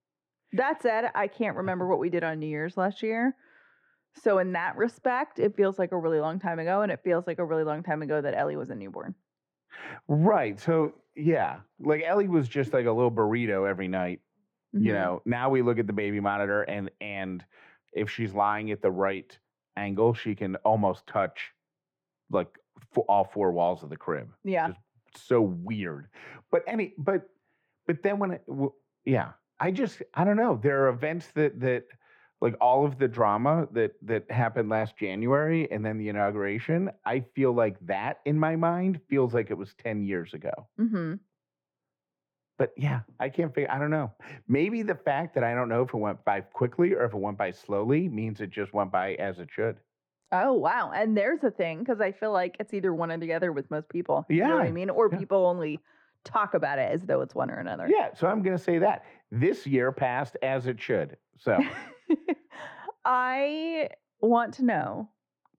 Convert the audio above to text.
That said, I can't remember what we did on New Year's last year. So, in that respect, it feels like a really long time ago. And it feels like a really long time ago that Ellie was a newborn. Right, so yeah, like Ellie was just like a little burrito every night, you yeah. know. Now we look at the baby monitor, and and if she's lying at the right angle, she can almost touch, like f- all four walls of the crib. Yeah, just so weird. But any, but but then when, it, w- yeah, I just I don't know. There are events that that. Like all of the drama that that happened last January and then the inauguration, I feel like that in my mind feels like it was ten years ago. Mm-hmm. But yeah, I can't figure. I don't know. Maybe the fact that I don't know if it went by quickly or if it went by slowly means it just went by as it should. Oh wow! And there's a thing because I feel like it's either one or the other with most people. You yeah, know what I mean, or yeah. people only. Talk about it as though it's one or another. Yeah. So I'm going to say that this year passed as it should. So I want to know